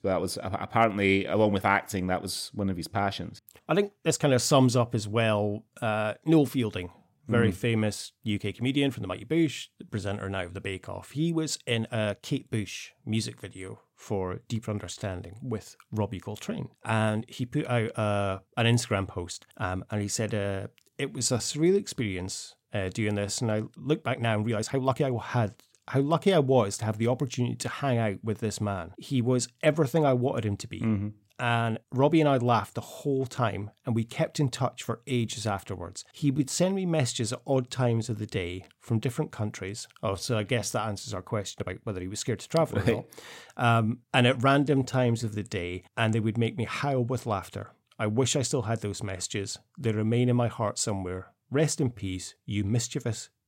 that was apparently, along with acting, that was one of his passions. I think this kind of sums up as well uh Noel Fielding, very mm-hmm. famous UK comedian from The Mighty Bush, the presenter now of The Bake Off. He was in a Kate Bush music video for Deeper Understanding with Robbie Coltrane. And he put out a, an Instagram post um, and he said, uh, It was a surreal experience. Uh, doing this, and I look back now and realize how lucky I had, how lucky I was to have the opportunity to hang out with this man. He was everything I wanted him to be. Mm-hmm. And Robbie and I laughed the whole time, and we kept in touch for ages afterwards. He would send me messages at odd times of the day from different countries. Oh, so I guess that answers our question about whether he was scared to travel right. or not. Um, and at random times of the day, and they would make me howl with laughter. I wish I still had those messages. They remain in my heart somewhere. Rest in peace, you mischievous